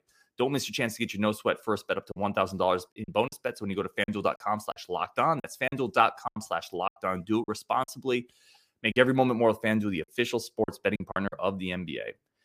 Don't miss your chance to get your no-sweat first bet up to $1,000 in bonus bets when you go to FanDuel.com slash on. That's FanDuel.com slash on. Do it responsibly. Make every moment more with FanDuel, the official sports betting partner of the NBA.